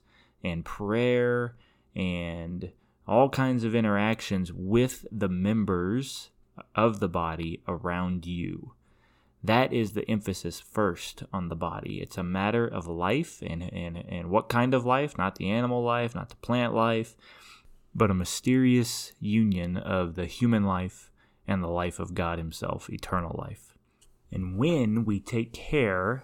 and prayer and all kinds of interactions with the members of the body around you. That is the emphasis first on the body. It's a matter of life and, and, and what kind of life, not the animal life, not the plant life, but a mysterious union of the human life. And the life of God Himself, eternal life. And when we take care